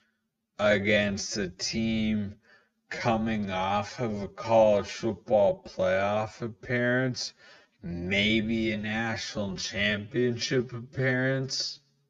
against a team coming off of a college football playoff appearance, maybe a national championship appearance